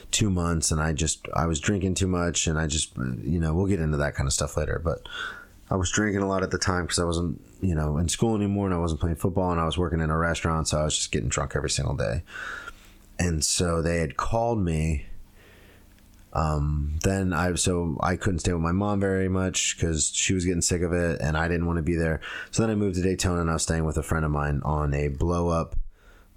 two months and i just i was drinking too much and i just you know we'll get into that kind of stuff later but i was drinking a lot at the time because i wasn't you know in school anymore and i wasn't playing football and i was working in a restaurant so i was just getting drunk every single day and so they had called me um, then i so i couldn't stay with my mom very much because she was getting sick of it and i didn't want to be there so then i moved to daytona and i was staying with a friend of mine on a blow up